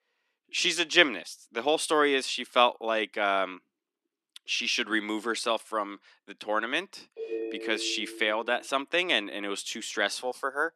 she's a gymnast. The whole story is she felt like um, she should remove herself from the tournament. Because she failed at something and, and it was too stressful for her,